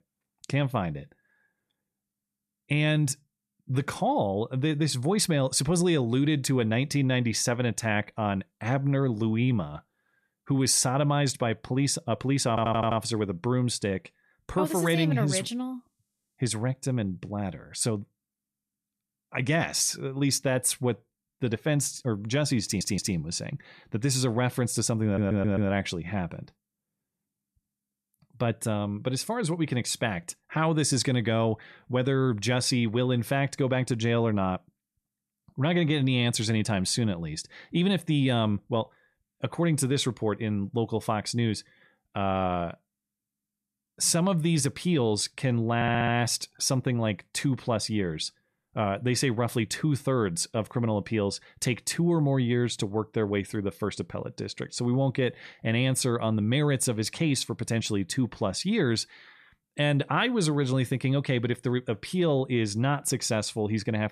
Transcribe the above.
Can't find it. And the call this voicemail supposedly alluded to a 1997 attack on Abner Luima who was sodomized by police a police officer with a broomstick perforating oh, his original his rectum and bladder so i guess at least that's what the defense or Jesse's team was saying that this is a reference to something that actually happened but um, but as far as what we can expect how this is going to go whether Jesse will in fact go back to jail or not we're not going to get any answers anytime soon, at least. Even if the, um, well, according to this report in local Fox News, uh, some of these appeals can last something like two plus years. Uh, they say roughly two thirds of criminal appeals take two or more years to work their way through the first appellate district. So we won't get an answer on the merits of his case for potentially two plus years. And I was originally thinking, okay, but if the appeal is not successful, he's going to